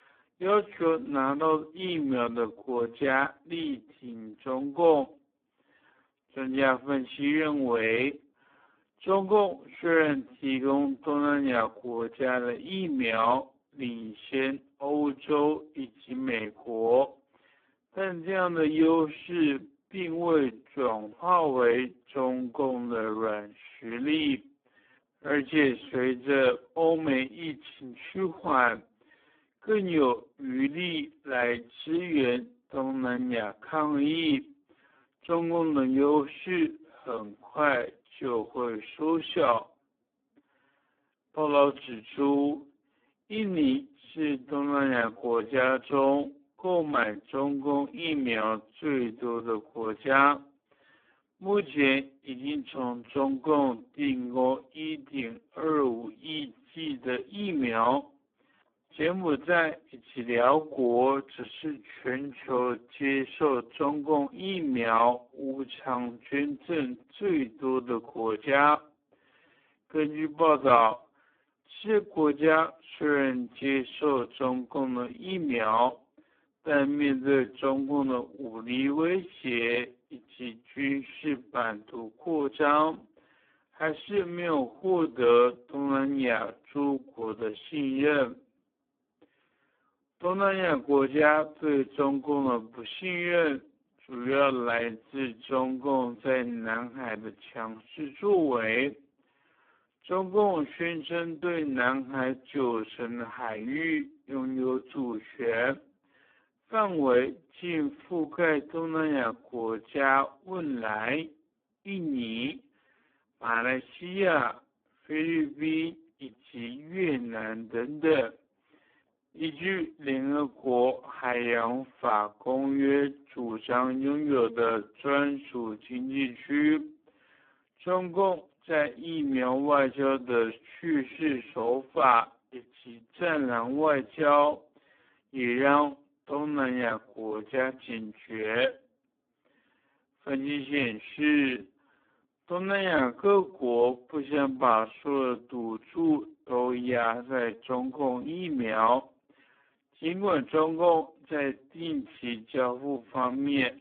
要求拿到疫苗的国家力挺中共。专家分析认为，中共虽然提供东南亚国家的疫苗领先欧洲以及美国，但这样的优势并未转化为中共的软实力，而且随着欧美疫情趋缓，更有余力来支援东南亚抗疫，中共的优势很快就会缩小。报道指出，印尼是东南亚国家中购买中共疫苗最多的国家，目前已经从中共订购1.25亿剂的疫苗。柬埔寨以及辽国只是全球接受中共疫苗无偿捐赠最多的国家。根据报道，这些国家虽然接受中共的疫苗，但面对中共的武力威胁以及军事版图扩张，还是没有获得东南亚诸国的信任。东南亚国家对中共的不信任，主要来自中共在南海的强势作为。中共宣称对南海九成的海域拥有主权，范围竟覆盖东南亚国家文莱、印尼、马来西亚、菲律宾以及越南等等。依据联合国海洋法公约主张拥有的专属经济区，中共在疫苗外交的叙事手法以及“战狼”外交也让东南亚国家警觉。分析显示，东南亚各国不想把所有的赌注都压在中共疫苗，尽管中共在定期交付方面